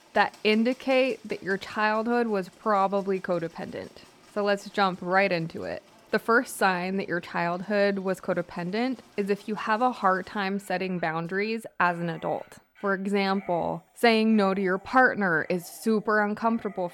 that indicate that your childhood was probably codependent. So, let's jump right into it. The first sign that your childhood was codependent is if you have a hard time setting boundaries as an adult. For example, saying no to your partner is super uncomfortable